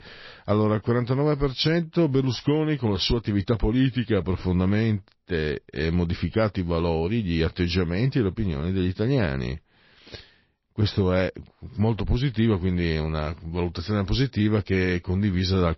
Allora il 49% Berlusconi con la sua attività politica ha profondamente modificato i valori, gli atteggiamenti e le opinioni degli italiani. Questo è molto positivo, quindi una valutazione positiva che è condivisa dal